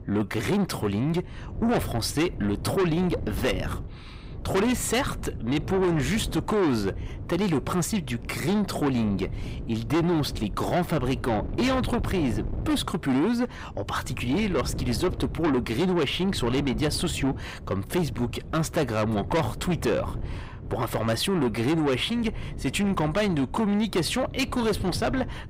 le green trolling, ou en français le trolling vert. Troller certes, mais pour une juste cause. Tel est le principe du green trolling. Il dénonce les grands fabricants et entreprises peu scrupuleuses, en particulier lorsqu'ils optent pour le greenwashing sur les médias sociaux comme Facebook, Instagram ou encore Twitter. Pour information, le greenwashing, c'est une campagne de communication éco-responsable